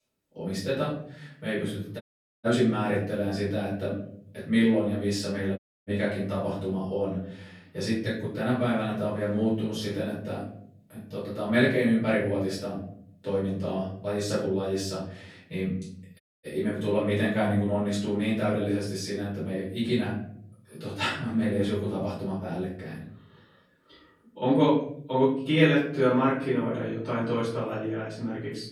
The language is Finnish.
omisteta. Me ei pysty täysin määrittelemään sitä, että, milloin ja missä meillä mikäkin tapahtuma on. Ja sitten kun tänä päivänä tämä on vielä muuttunut siten, että, että tämä on melkein ympärivuotista toimintaa lajissa kuin lajissa, niin ei me tulla mitenkään niin onnistuu niin täydellisesti siinä, että me ei ikinä, tuota, meillä ei joku tapahtuma päällekkäin. Onko onko kiellettyä markkinoida jotain toista lajia esimerkiksi